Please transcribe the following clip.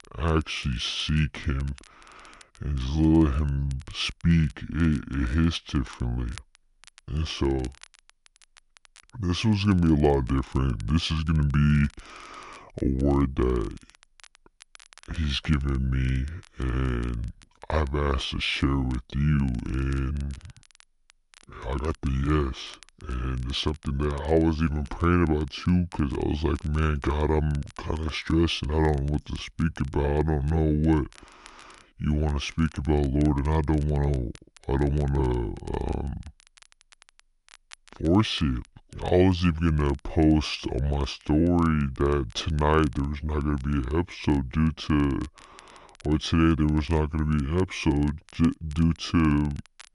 actually seek Him and just let him speak, it, it hits differently. And so, this was going to be a lot different. This is going to be a word that he's given me, and I've asked to share with you. And I got the yes. And it's something that I was even praying about, too, because I was like, man, God, I'm kind of stressed, and I don't know what to speak about. I don't know what you want to speak about, Lord. And I don't want to, I don't want to, um, force it. i was even going to post on my story that tonight there was not going to be an episode due to, or today there was not going to be an episode due to